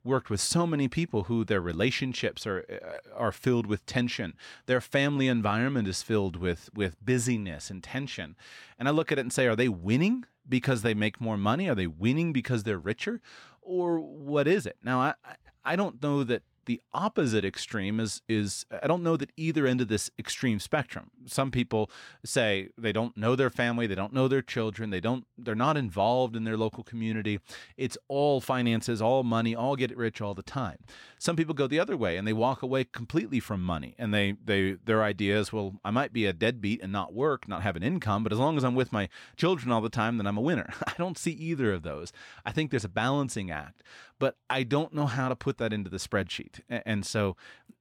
worked with so many people who their relationships are. Uh, are filled with tension their family environment is filled with with busyness and tension and i look at it and say are they winning because they make more money are they winning because they're richer or what is it now i i don't know that the opposite extreme is, is, I don't know that either end of this extreme spectrum. Some people say they don't know their family. They don't know their children. They don't, they're not involved in their local community. It's all finances, all money, all get it rich all the time. Some people go the other way and they walk away completely from money and they, they, their idea is, well, I might be a deadbeat and not work, not have an income, but as long as I'm with my children all the time, then I'm a winner. I don't see either of those. I think there's a balancing act, but I don't know how to put that into the spreadsheet and so